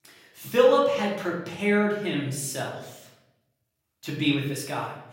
Philip had prepared himself to be with this guy.